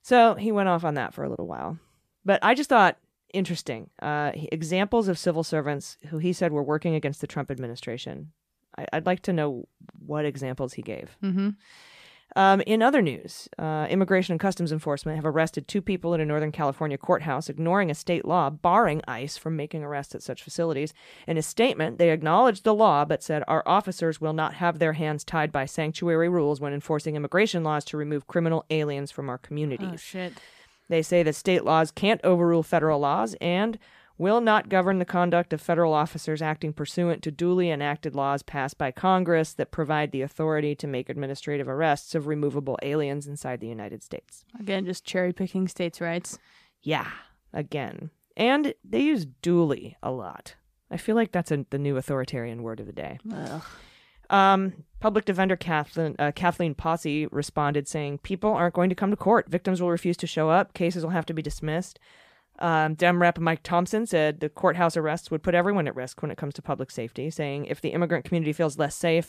so he went off on that for a little while. But I just thought, interesting, uh, examples of civil servants who he said were working against the Trump administration. I- I'd like to know what examples he gave. Mm-hmm. Um, in other news, uh, Immigration and Customs Enforcement have arrested two people in a Northern California courthouse, ignoring a state law barring ICE from making arrests at such facilities. In a statement, they acknowledged the law, but said our officers will not have their hands tied by sanctuary rules when enforcing immigration laws to remove criminal aliens from our communities. Oh, shit. They say that state laws can't overrule federal laws and will not govern the conduct of federal officers acting pursuant to duly enacted laws passed by Congress that provide the authority to make administrative arrests of removable aliens inside the United States. Again just cherry-picking states rights. Yeah, again. And they use duly a lot. I feel like that's a, the new authoritarian word of the day. Ugh. Um, public defender Kathleen uh, Kathleen Posse responded, saying, "People aren't going to come to court. Victims will refuse to show up. Cases will have to be dismissed." Um, Dem rep Mike Thompson said the courthouse arrests would put everyone at risk when it comes to public safety, saying, "If the immigrant community feels less